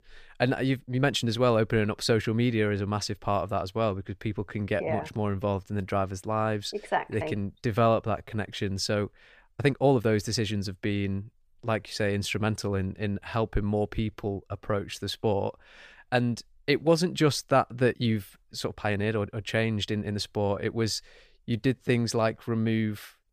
and you you mentioned as well, opening up social media is a massive part of that as well because people can get yeah. much more involved in the drivers' lives. Exactly. they can develop that connection. So I think all of those decisions have been, like you say, instrumental in in helping more people approach the sport and it wasn't just that that you've sort of pioneered or, or changed in in the sport it was you did things like remove